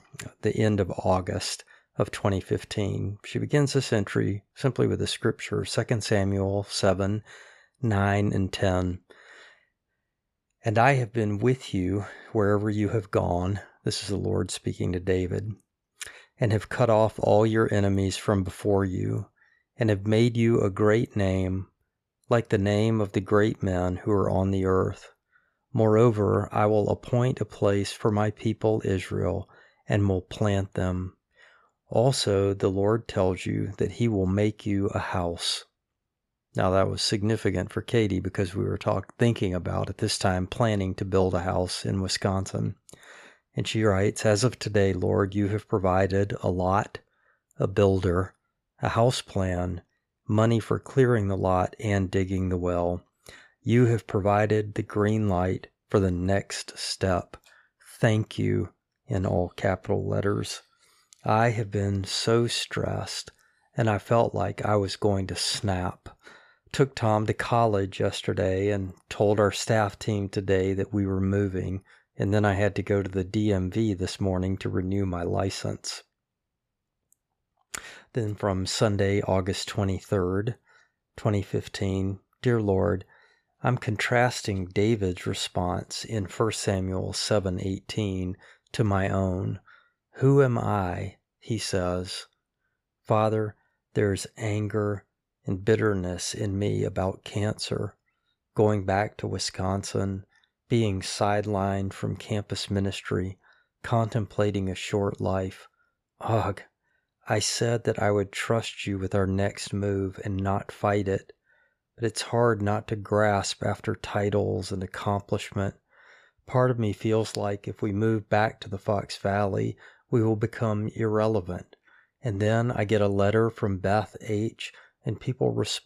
the end of August of 2015. She begins this entry simply with a scripture: Second Samuel seven, nine, and ten. And I have been with you wherever you have gone. This is the Lord speaking to David and have cut off all your enemies from before you and have made you a great name like the name of the great men who are on the earth. Moreover, I will appoint a place for my people Israel and will plant them. Also, the Lord tells you that he will make you a house. Now that was significant for Katie because we were talking, thinking about at this time planning to build a house in Wisconsin. And she writes, As of today, Lord, you have provided a lot, a builder, a house plan, money for clearing the lot and digging the well. You have provided the green light for the next step. Thank you, in all capital letters. I have been so stressed and I felt like I was going to snap took tom to college yesterday and told our staff team today that we were moving and then i had to go to the dmv this morning to renew my license then from sunday august twenty third twenty fifteen dear lord. i'm contrasting david's response in first samuel seven eighteen to my own who am i he says father there's anger. Bitterness in me about cancer, going back to Wisconsin, being sidelined from campus ministry, contemplating a short life. Ugh, I said that I would trust you with our next move and not fight it, but it's hard not to grasp after titles and accomplishment. Part of me feels like if we move back to the Fox Valley, we will become irrelevant. And then I get a letter from Beth H. And people